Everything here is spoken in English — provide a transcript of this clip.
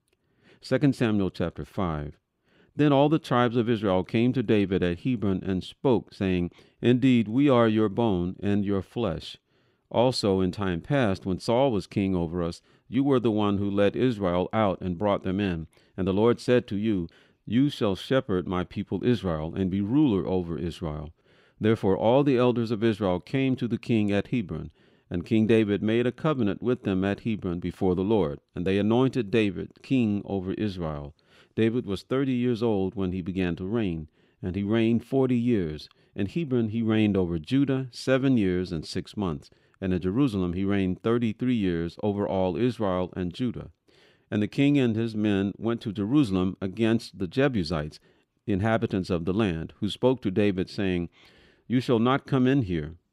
second samuel chapter five then all the tribes of israel came to david at hebron and spoke saying indeed we are your bone and your flesh also in time past when saul was king over us you were the one who led israel out and brought them in and the lord said to you. You shall shepherd my people Israel, and be ruler over Israel. Therefore all the elders of Israel came to the king at Hebron. And King David made a covenant with them at Hebron before the Lord, and they anointed David king over Israel. David was thirty years old when he began to reign, and he reigned forty years. In Hebron he reigned over Judah seven years and six months, and in Jerusalem he reigned thirty three years over all Israel and Judah. And the king and his men went to Jerusalem against the Jebusites the inhabitants of the land who spoke to David saying you shall not come in here